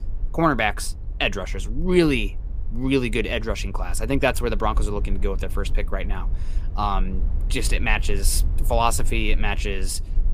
cornerbacks, edge rushers. Really, really good edge rushing class. I think that's where the Broncos are looking to go with their first pick right now. Um, just it matches philosophy, it matches